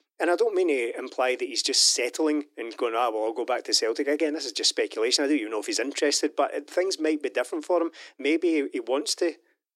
And I don't mean to imply that he's just settling and going. Ah, well, I'll go back to Celtic again. This is just speculation. I don't even know if he's interested. But things might be different for him. Maybe he wants to.